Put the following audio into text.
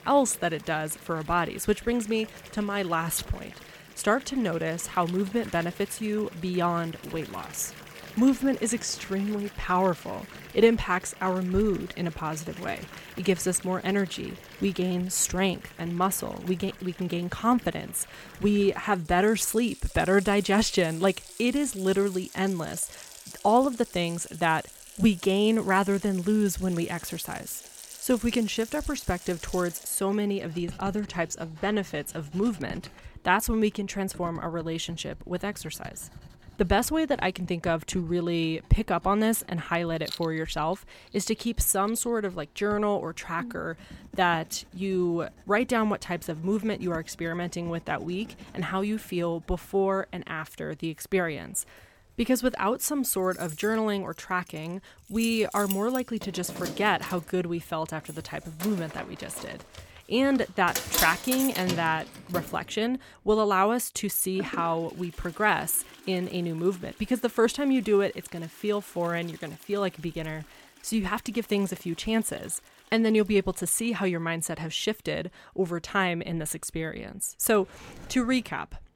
else that it does for our bodies? Which brings me to my last point start to notice how movement benefits you beyond weight loss. Movement is extremely powerful. It impacts our mood in a positive way. It gives us more energy. We gain strength and muscle. We, ga- we can gain confidence. We have better sleep, better digestion. Like it is literally endless. All of the things that we gain rather than lose when we exercise. So, if we can shift our perspective towards so many of these other types of benefits of movement, that's when we can transform our relationship with exercise. The best way that I can think of to really pick up on this and highlight it for yourself is to keep some sort of like journal or tracker that you write down what types of movement you are experimenting with that week and how you feel before and after the experience. Because without some sort of journaling or tracking, we are more likely to just forget how good we felt after the type of movement that we just did. And that tracking and that reflection will allow us to see how we progress in a new movement. Because the first time you do it, it's gonna feel foreign, you're gonna feel like a beginner. So you have to give things a few chances, and then you'll be able to see how your mindset has shifted over time in this experience. So to recap,